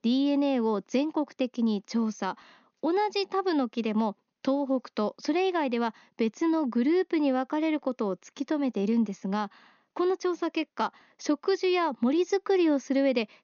DNA を全国的に調査。同じタブの木でも東北とそれ以外では別のグループに分かれることを突き止めているんですがこの調査結果食事や森作りをすするる上で